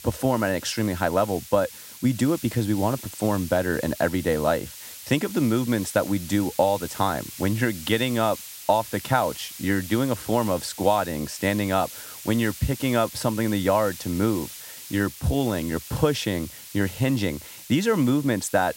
perform at an extremely high level but we do it because we want to perform better in everyday life think of the movements that we do all the time when you're getting up off the couch you're doing a form of squatting standing up when you're picking up something in the yard to move you're pulling you're pushing you're hinging these are movements that